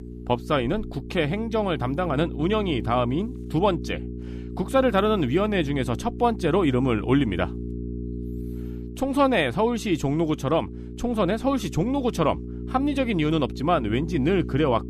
법사위는 국회 행정을 담당하는 운영이 다음인 두 번째. 국사를 다루는 위원회 중에서 첫 번째로 이름을 올립니다. 총선의 서울시 종로구처럼, 총선의 서울시 종로구처럼, 합리적인 이유는 없지만 왠지 늘